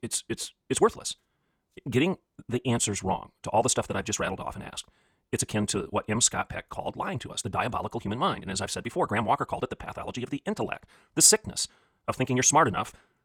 It's it's it's worthless. Getting the answers wrong to all the stuff that I've just rattled off and asked, it's akin to what M. Scott Peck called lying to us, the diabolical human mind. And as I've said before, Graham Walker called it the pathology of the intellect, the sickness of thinking you're smart enough.